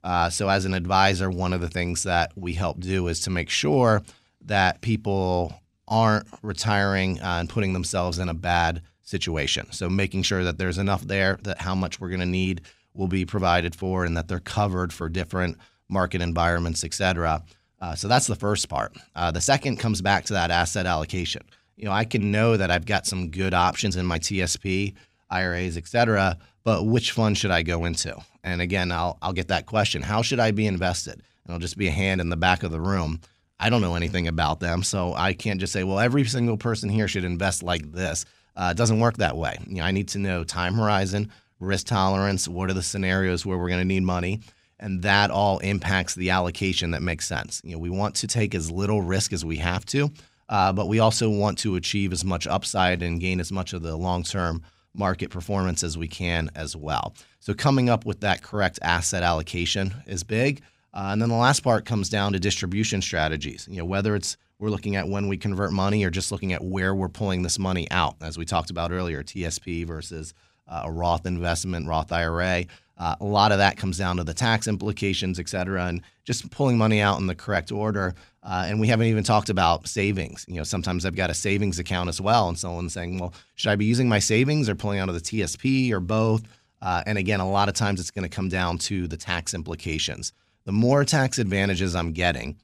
so as an advisor one of the things that we help do is to make sure that people aren't retiring and putting themselves in a bad situation so making sure that there's enough there that how much we're going to need will be provided for and that they're covered for different market environments et cetera uh, so that's the first part uh, the second comes back to that asset allocation you know i can know that i've got some good options in my tsp iras et cetera but which fund should i go into and again i'll, I'll get that question how should i be invested i'll just be a hand in the back of the room i don't know anything about them so i can't just say well every single person here should invest like this it uh, doesn't work that way. You know, I need to know time horizon, risk tolerance. What are the scenarios where we're going to need money, and that all impacts the allocation that makes sense. You know, we want to take as little risk as we have to, uh, but we also want to achieve as much upside and gain as much of the long-term market performance as we can as well. So, coming up with that correct asset allocation is big, uh, and then the last part comes down to distribution strategies. You know, whether it's we're looking at when we convert money or just looking at where we're pulling this money out. As we talked about earlier, TSP versus a Roth investment, Roth IRA. Uh, a lot of that comes down to the tax implications, et cetera, and just pulling money out in the correct order. Uh, and we haven't even talked about savings. You know, sometimes I've got a savings account as well, and someone's saying, well, should I be using my savings or pulling out of the TSP or both? Uh, and again, a lot of times it's going to come down to the tax implications. The more tax advantages I'm getting,